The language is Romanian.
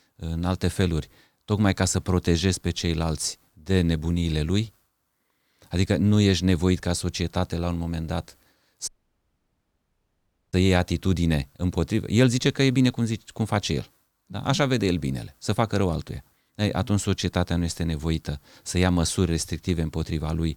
în alte feluri tocmai ca să protejezi pe ceilalți de nebuniile lui adică nu ești nevoit ca societatea la un moment dat să iei atitudine împotriva, el zice că e bine cum, zici, cum face el, da? așa vede el binele, să facă rău altuia Ei, atunci societatea nu este nevoită să ia măsuri restrictive împotriva lui